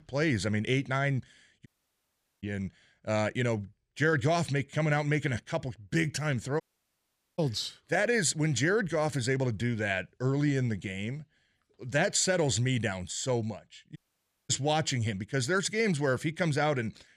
plays. I mean, eight, nine yards And, uh, you know, Jared Goff make, coming out and making a couple big time throws. Reynolds. Is, that is when Jared Goff is able to do that early in the game, that settles me down so much. You Just watching him because there's games where if he comes out and